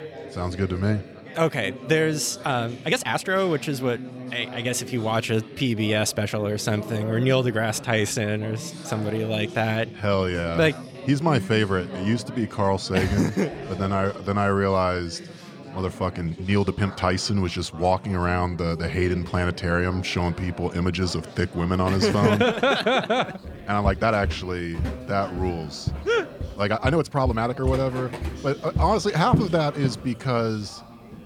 Sounds good to me. Okay. There's um I guess Astro, which is what I, I guess if you watch a PBS special or something, or Neil deGrasse Tyson or somebody like that. Hell yeah. Like he's my favorite. It used to be Carl Sagan, but then I then I realized motherfucking Neil DePimp Tyson was just walking around the the Hayden planetarium showing people images of thick women on his phone. and I'm like, that actually that rules. like I, I know it's problematic or whatever. But uh, honestly, half of that is because